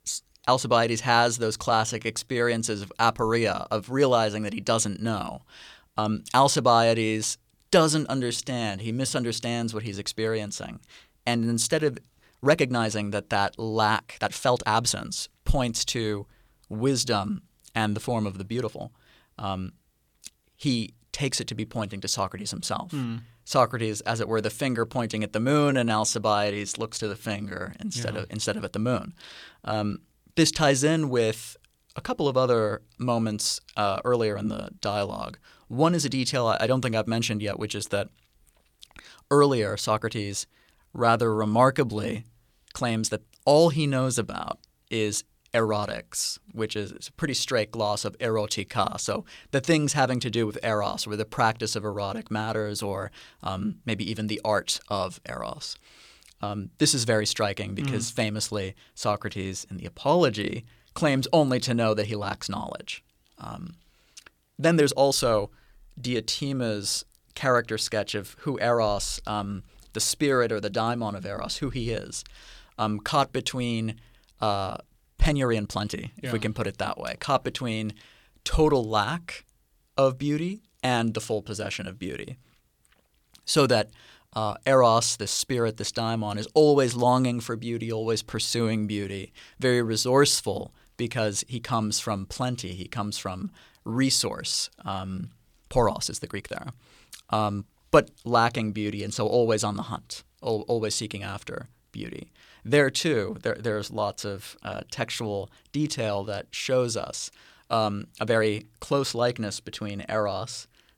Alcibiades has those classic experiences of aporia, of realizing that he doesn't know, um, Alcibiades doesn't understand. He misunderstands what he's experiencing, and instead of recognizing that that lack, that felt absence, points to wisdom and the form of the beautiful, um, he takes it to be pointing to Socrates himself. Mm. Socrates, as it were, the finger pointing at the moon, and Alcibiades looks to the finger instead yeah. of instead of at the moon. Um, this ties in with a couple of other moments uh, earlier in the dialogue. One is a detail I don't think I've mentioned yet, which is that earlier, Socrates, rather remarkably claims that all he knows about is erotics which is a pretty straight gloss of erotica, so the things having to do with eros or the practice of erotic matters or um, maybe even the art of eros um, this is very striking because mm. famously socrates in the apology claims only to know that he lacks knowledge um, then there's also diotima's character sketch of who eros um, the spirit or the daimon of Eros, who he is, um, caught between uh, penury and plenty, if yeah. we can put it that way, caught between total lack of beauty and the full possession of beauty. So that uh, Eros, this spirit, this daimon, is always longing for beauty, always pursuing beauty, very resourceful because he comes from plenty, he comes from resource. Um, poros is the Greek there. Um, but lacking beauty and so always on the hunt, al- always seeking after beauty. There, too, there, there's lots of uh, textual detail that shows us um, a very close likeness between Eros